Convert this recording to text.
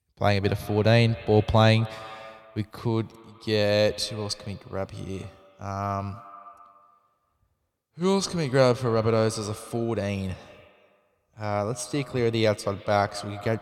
playing a bit of 14, ball playing. We could get who else can we grab here? Um, who else can we grab for rabidos as a 14? Uh, let's see clear of the outside backs. So we could get